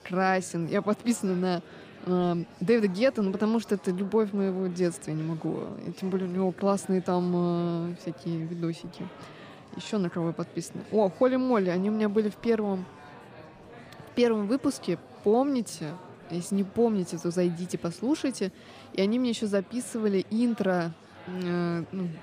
Красен. Я подписана на э, Дэвида Гетта, ну, потому что это любовь моего детства, я не могу. И тем более у него классные там э, всякие видосики. Еще на кого подписано? О, Холли Молли, они у меня были в первом в первом выпуске помните, если не помните, то зайдите, послушайте. И они мне еще записывали интро. Э, ну,